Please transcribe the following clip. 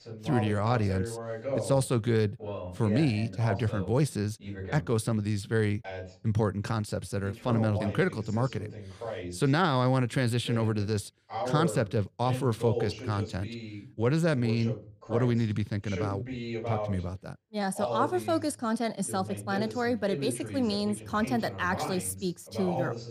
through to your audience. It's also good for me to have different voices echo some of these very important concepts that are fundamental and critical to marketing. So now I want to transition over to this concept of offer focused content. What does that mean? What do we need to be thinking about? Talk to me about that. Yeah. So offer focused content is self explanatory, but it basically means content that actually speaks to your audience